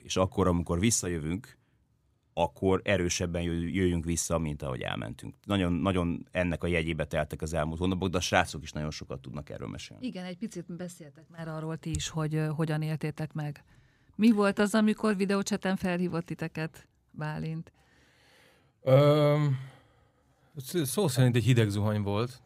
És akkor, amikor visszajövünk, akkor erősebben jöjjünk vissza, mint ahogy elmentünk. Nagyon, nagyon ennek a jegyébe teltek az elmúlt hónapok, de a srácok is nagyon sokat tudnak erről mesélni. Igen, egy picit beszéltek már arról ti is, hogy, hogy hogyan éltétek meg. Mi volt az, amikor videócseten felhívott titeket, Bálint? Öm, szó szerint egy hideg zuhany volt,